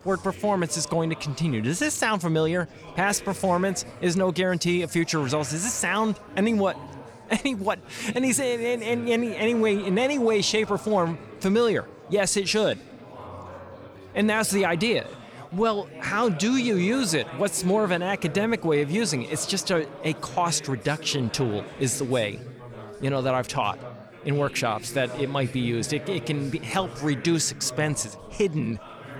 performance is going to continue. Does this sound familiar? Past performance is no guarantee of future results. Does this sound I mean what? any what and he's in any any way in any way shape or form familiar yes it should and that's the idea well how do you use it what's more of an academic way of using it it's just a, a cost reduction tool is the way you know that i've taught in workshops that it might be used it, it can be, help reduce expenses hidden